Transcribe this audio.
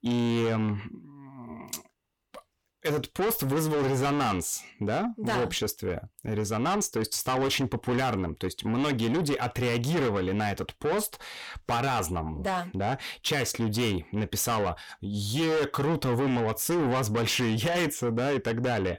и этот пост вызвал резонанс, да, да, в обществе резонанс, то есть стал очень популярным, то есть многие люди отреагировали на этот пост по-разному, да, да. часть людей написала, е, круто, вы молодцы, у вас большие яйца, да и так далее,